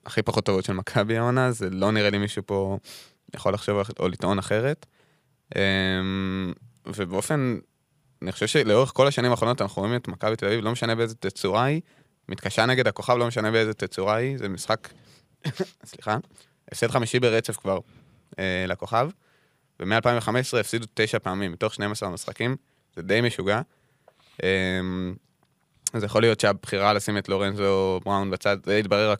הכי פחות טובות של מכבי יונה, זה לא נראה לי מישהו פה יכול לחשוב או לטעון אחרת. ובאופן, אני חושב שלאורך כל השנים האחרונות אנחנו רואים את מכבי תל אביב, לא משנה באיזה תצורה היא, מתקשה נגד הכוכב, לא משנה באיזה תצורה היא, זה משחק, סליחה, יסד חמישי ברצף כבר לכוכב, ומ-2015 הפסידו תשע פעמים מתוך 12 המשחקים, זה די משוגע. Um, אז יכול להיות שהבחירה לשים את לורנזו בראון בצד, זה יתברר